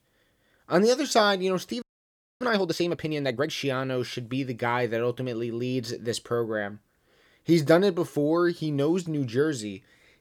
On the other side, you know, Steve and I hold the same opinion that Greg Schiano should be the guy that ultimately leads this program. He's done it before, he knows New Jersey.